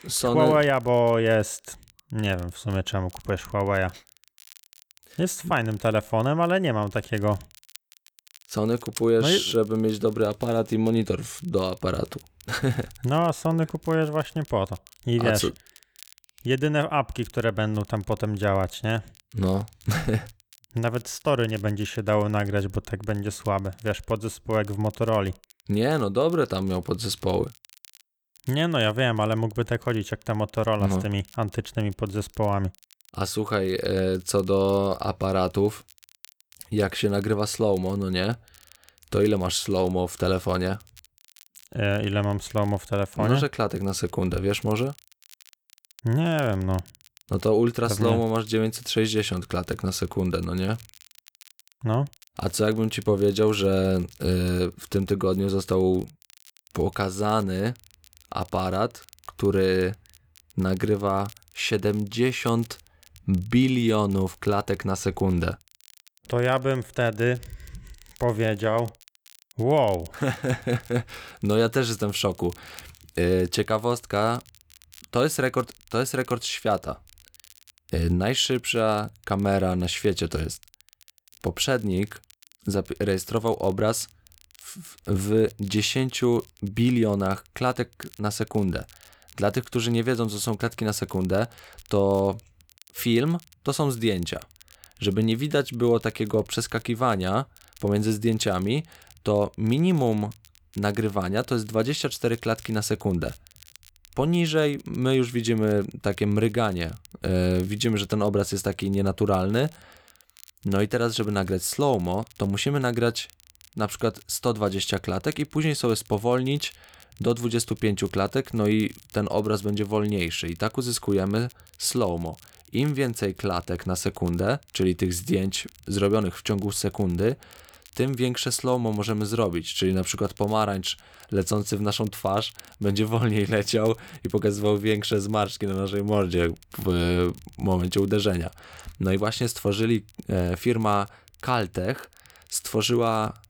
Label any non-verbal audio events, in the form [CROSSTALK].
Sony... Huawei, bo jest nie wiem w sumie czemu kupujesz Huawei? Jest fajnym telefonem, ale nie mam takiego. Sony kupujesz, no i... żeby mieć dobry aparat i monitor do aparatu. No, a Sony kupujesz właśnie po to. I wiesz, jedyne apki, które będą tam potem działać, nie? No, nawet Story nie będzie się dało nagrać, bo tak będzie słabe. Wiesz, podzespołek w Motorola. Nie, no, dobre tam miał podzespoły. Nie, no ja wiem, ale mógłby tak chodzić jak ta motorola no. z tymi antycznymi podzespołami. A słuchaj, co do aparatów. Jak się nagrywa slowmo, no nie? To ile masz slowmo w telefonie? Ile mam slowmo w telefonie? Może klatek na sekundę, wiesz, może? Nie wiem, no. No to ultra Pewnie. slowmo masz 960 klatek na sekundę, no nie? No? A co, jakbym Ci powiedział, że w tym tygodniu został pokazany Aparat, który nagrywa 70 bilionów klatek na sekundę, to ja bym wtedy powiedział: Wow! [LAUGHS] no, ja też jestem w szoku. E, ciekawostka, to jest rekord, to jest rekord świata. E, najszybsza kamera na świecie to jest. Poprzednik zarejestrował obraz. W, w 10 bilionach klatek na sekundę. Dla tych, którzy nie wiedzą, co są klatki na sekundę, to film to są zdjęcia. Żeby nie widać było takiego przeskakiwania pomiędzy zdjęciami, to minimum nagrywania to jest 24 klatki na sekundę. Poniżej my już widzimy takie mryganie. Widzimy, że ten obraz jest taki nienaturalny. No i teraz, żeby nagrać slowmo, to musimy nagrać. Na przykład 120 klatek, i później sobie spowolnić do 25 klatek, no i ten obraz będzie wolniejszy. I tak uzyskujemy slowmo. Im więcej klatek na sekundę, czyli tych zdjęć zrobionych w ciągu sekundy, tym większe slowmo możemy zrobić. Czyli na przykład pomarańcz lecący w naszą twarz będzie wolniej leciał i pokazywał większe zmarszki na naszej mordzie w momencie uderzenia. No i właśnie stworzyli, firma Kaltech stworzyła